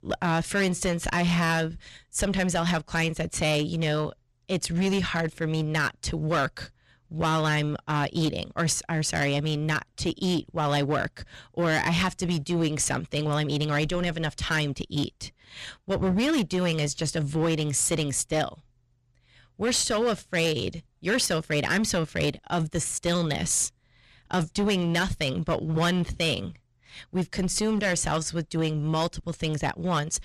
for instance, I have sometimes I'll have clients that say, you know, it's really hard for me not to work while I'm uh, eating, or or sorry, I mean not to eat while I work, or I have to be doing something while I'm eating, or I don't have enough time to eat. What we're really doing is just avoiding sitting still. We're so afraid. You're so afraid. I'm so afraid of the stillness, of doing nothing but one thing. We've consumed ourselves with doing multiple things at once